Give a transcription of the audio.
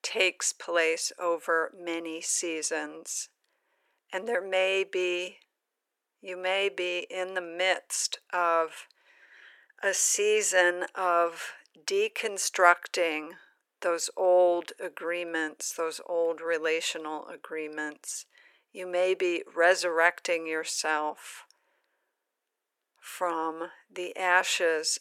takes place over many seasons. And there may be, you may be in the midst of a season of deconstructing. Those old agreements, those old relational agreements. You may be resurrecting yourself from the ashes